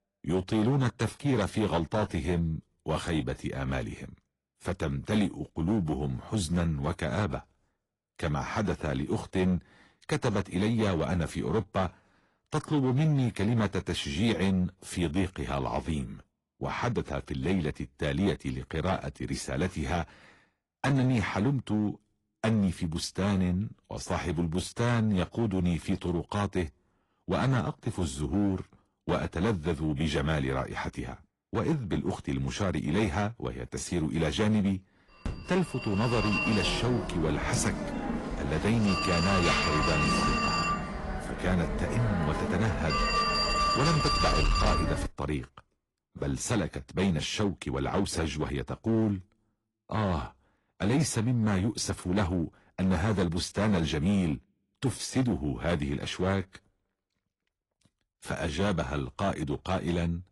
يطيلون التفكير في غلطاتهم وخيبه امالهم فتمتلئ قلوبهم حزنا وكابه كما حدث لاخت كتبت الي وانا في اوروبا تطلب مني كلمه تشجيع في ضيقها العظيم وحدث في الليله التاليه لقراءه رسالتها انني حلمت اني في بستان وصاحب البستان يقودني في طرقاته وانا اقطف الزهور واتلذذ بجمال رائحتها واذ بالاخت المشار اليها وهي تسير الى جانبي تلفت نظري الى الشوك والحسك اللذين كانا يعترضان طريقها فكانت تئن وتتنهد ولم تتبع القائد في الطريق بل سلكت بين الشوك والعوسج وهي تقول اه اليس مما يؤسف له ان هذا البستان الجميل تفسده هذه الاشواك فاجابها القائد قائلا